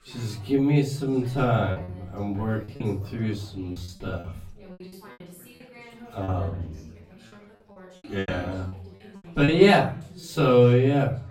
just give me some time. I'm working through some stuff. Um, yeah. But yeah, so yeah.